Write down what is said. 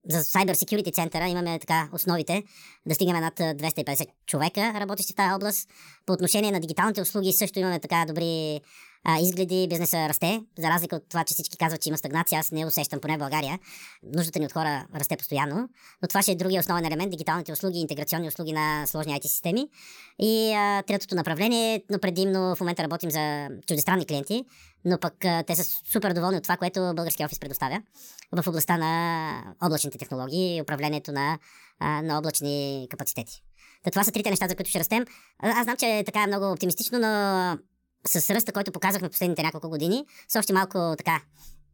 за cyber security центъра имаме така основите да стигаме над 250 човека работещи в тази област. По отношение на дигиталните услуги също имаме така добри а, изгледи, бизнеса расте за разлика от това, че всички казват, че има стагнация, аз не усещам, поне в България. Нуждата ни от хора расте постоянно, но това ще е другия основен елемент дигиталните услуги, интеграционни услуги на сложни IT системи. И третото направление но предимно в момента работим за чуждестранни клиенти, но пък а, те са супер доволни от това, което Българския офис предоставя в областта на облачните технологии и управлението на, а, на облачни капацитети. Това са трите неща, за които ще растем. Аз знам, че така е така много оптимистично, но с ръста, който показахме последните няколко години, с още малко така,